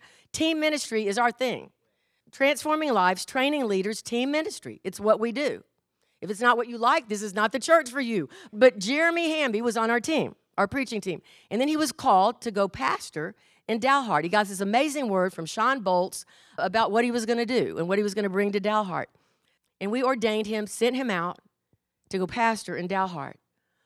Team ministry is our thing transforming lives, training leaders, team ministry. It's what we do. If it's not what you like, this is not the church for you. But Jeremy Hamby was on our team our preaching team. And then he was called to go pastor in Dalhart. He got this amazing word from Sean Bolts about what he was going to do and what he was going to bring to Dalhart. And we ordained him, sent him out to go pastor in Dalhart.